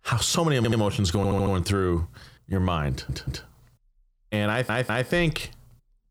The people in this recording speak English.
have so many emotions going through your mind and i think